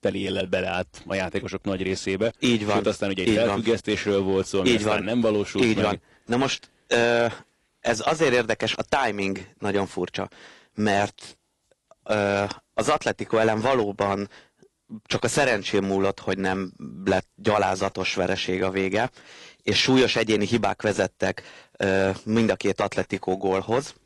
feléllel uh, beleállt a játékosok nagy részébe. Így van. aztán aztán egy van. felfüggesztésről volt szó, ami így aztán van. nem valósult. Így meg. van. Na most uh, ez azért érdekes, a timing nagyon furcsa. Mert az Atletico ellen valóban csak a szerencsém múlott, hogy nem lett gyalázatos vereség a vége, és súlyos egyéni hibák vezettek mind a két Atletico gólhoz.